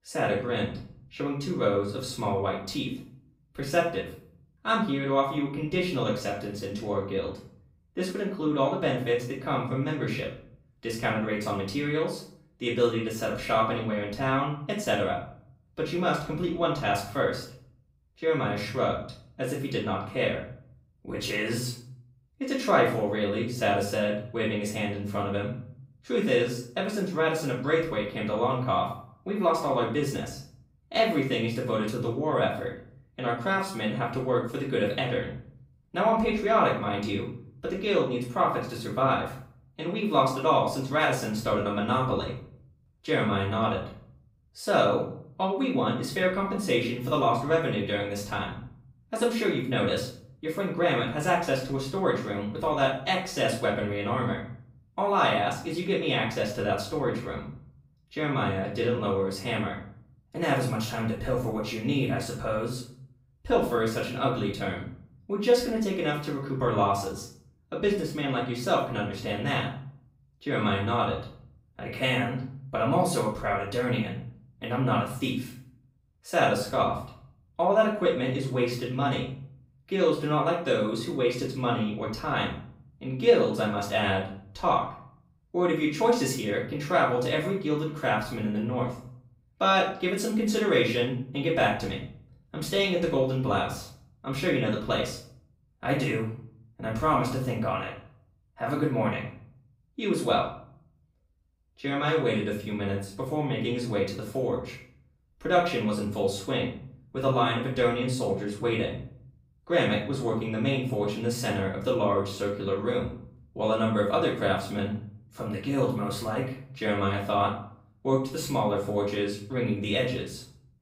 Sada grinned, showing two rows of small white teeth. Perceptive. I'm here to offer you a conditional acceptance into our guild. This would include all the benefits that come from membership discounted rates on materials, the ability to set up shop anywhere in town, etc. But you must complete one task first. Jeremiah shrugged, as if he did not care. Which is? It's a trifle, really, Sada said, waving his hand in front of him. Truth is, ever since Radisson of Braithwaite came to Lonkoff, we've lost all our business. Everything is devoted to the war effort, and our craftsmen have to work for the good of Etern. Now I'm patriotic, mind you, but the guild needs profits to survive, and we've lost it all since Radisson started a monopoly. Jeremiah nodded. So... All we want is fair compensation for the lost revenue during this time. As I'm sure you've noticed, your friend Grammet has access to a storage room with all that excess weaponry and armor. All I ask is you get me access to that storage room. Jeremiah didn't lower his hammer. And have as much time to pilfer what you need, I suppose. Pilfer is such an ugly term. We're just gonna take enough to recoup our losses. A businessman like yourself can understand that. Jeremiah nodded. I can, but I'm also a proud Adernian. And I'm not a thief. Sada scoffed. All that equipment is wasted money. Guilds do not like those who waste its money or time. In guilds, I must add, talk. Word of your choices here can travel to every gilded craftsman in the north. But give it some consideration and get back to me. I'm staying at the Golden Blouse. I'm sure you know the place. I do, and I promise to think on it. Have a good morning. You as well. Jeremiah waited a few minutes before making his way to the forge. Production was in full swing, with a line of Edonian soldiers waiting. Grammet was working the main forge in the center of the large circular room, while a number of other craftsmen, from the guild most like, Jeremiah thought, worked the smaller forges, wringing the edges.